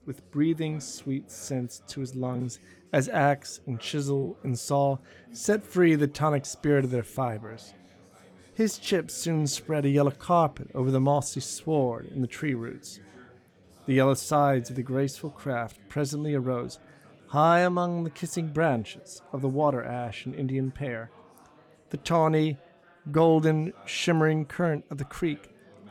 with breathing sweet scents to his lungs, as axe and chisel and saw set free the tonic spirit of their fibers. His chips soon spread a yellow carpet over the mossy sward and the tree roots. The yellow sides of the graceful craft presently arose high among the kissing branches of the water ash and Indian pear. The tawny, golden, shimmering current of the creek.